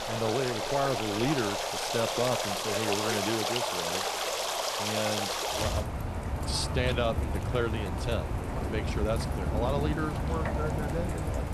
And the it requires a leader to step up and say, "Hey, we're going to do it this way," and to stand up and declare the intent and make sure that's clear a lot of leaders work during their day and they're like